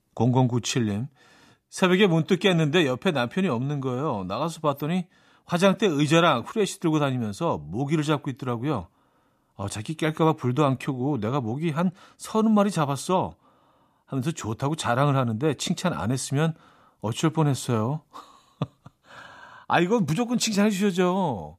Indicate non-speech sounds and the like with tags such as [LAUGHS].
0097님 새벽에 문득 깼는데 옆에 남편이 없는 거예요 나가서 봤더니 화장대 의자랑 후레쉬 들고 다니면서 모기를 잡고 있더라고요어 자기 깰까봐 불도 안 켜고 내가 모기 한 서른 마리 잡았어 하면서 좋다고 자랑을 하는데 칭찬 안 했으면 어쩔 뻔했어요 [LAUGHS] 아 이거 무조건 칭찬해 주셔야죠